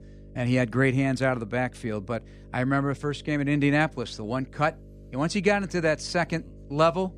and he had great hands out of the backfield. but I remember the first game in Indianapolis the one cut. And Once he got into that second level,